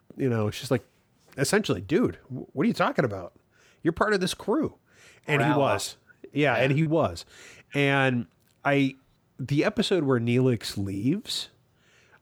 you know she's like essentially dude what are you talking about you're part of this crew and Rally. he was yeah, yeah and he was and i the episode where neelix leaves